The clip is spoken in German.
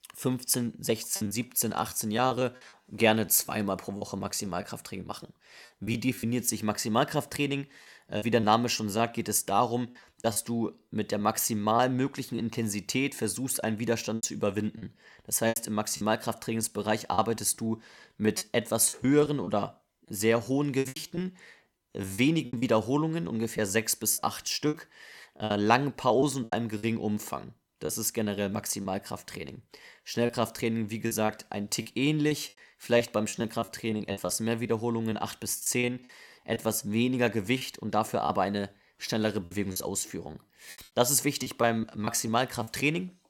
15, 16, 17, 18 Jahre gerne zweimal pro Woche Maximalkrafttraining machen. Wie definiert sich Maximalkrafttraining? Wie der Name schon sagt, geht es darum, dass du mit der maximal möglichen Intensität versuchst, einen Widerstand zu überwinden. Das heißt, im Maximalkrafttrainingsbereich arbeitest du mit etwas höheren oder sehr hohen Gewichten, wenigen Wiederholungen, ungefähr 6 bis 8 Stück, langen Pausen und einem geringen Umfang. Das ist generell Maximalkrafttraining. Schnellkrafttraining, wie gesagt, ein Tick ähnlich. Vielleicht beim Schnellkrafttraining etwas mehr Wiederholungen, 8 bis 10, etwas weniger Gewicht und dafür aber eine schnellere Bewegungsausführung. Das ist wichtig beim Maximalkrafttraining.